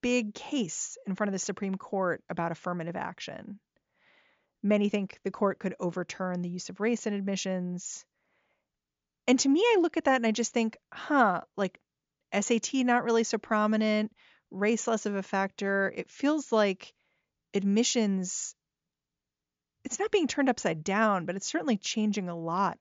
big case in front of the Supreme Court about affirmative action. Many think the court could overturn the use of race in admissions. And to me, I look at that and I just think, huh, like SAT not really so prominent, race less of a factor. It feels like admissions, it's not being turned upside down, but it's certainly changing a lot